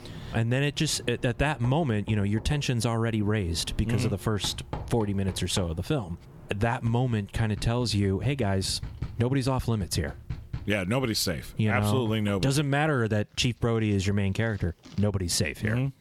and then it just at that moment you know your tensions already raised because mm-hmm. of the first forty minutes or so of the film. That moment kind of tells you, hey guys, nobody's off limits here. Yeah, nobody's safe. You absolutely know? nobody. Doesn't matter that Chief Brody is your main character. Nobody's safe here. Mm-hmm.